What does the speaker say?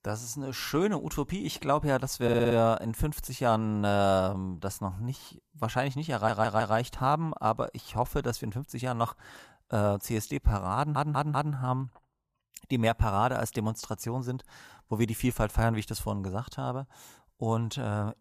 Das ist eine schöne Utopie. Ich glaube ja, dass wir in 50 Jahren äh, das noch nicht wahrscheinlich nicht erreicht haben. Aber ich hoffe, dass wir in 50 Jahren noch äh, CSD-Paraden haben, die mehr Parade als Demonstration sind, wo wir die Vielfalt feiern, wie ich das vorhin gesagt habe. Und